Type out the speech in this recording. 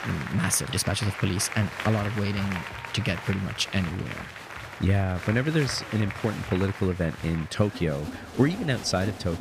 massive dispatches of police and a lot of waiting to get pretty much anywhere. Yeah, whenever there's an important political event in Tokyo, or even outside of